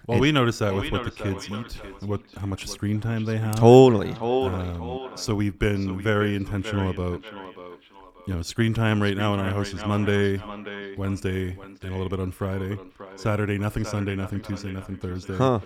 well it, we notice that with what the kids eat what how much screen time they have totally um so we've been very intentional about you know, screen time right now in our house is Monday, Wednesday, and a little bit on Friday, Saturday, nothing Sunday, nothing Tuesday, nothing Thursday. Huh.